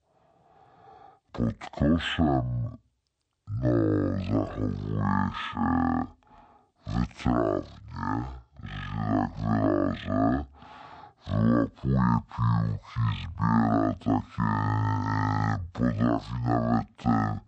Pod koszem no, zachowuje się wytrawnie, że się tak wyrażę. Wyłapuje piłki, zbiera takie. Y, potrafi nawet, te,